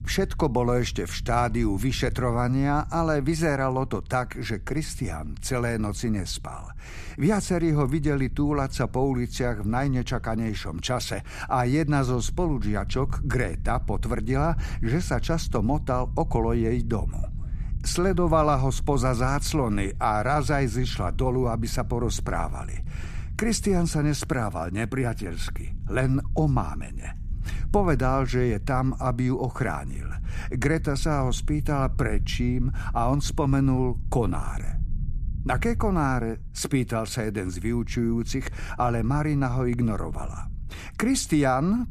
Všetko bolo ešte v štádiu vyšetrovania, ale vyzeralo to tak, že Kristian celé noci nespal. Viacerí ho videli túľať sa po uliciach v najnečakanejšom čase a jedna zo spolužiačok Gréta potvrdila, že sa často motal okolo jej domu. Sledovala ho spoza záclony a raz aj zišla dolu, aby sa porozprávali. Kristian sa nesprával nepriateľsky, len omámene. Povedal, že je tam, aby ju ochránil. Greta sa ho spýtala prečím a on spomenul konáre. Na ke konáre? Spýtal sa jeden z vyučujúcich, ale Marina ho ignorovala. Kristian,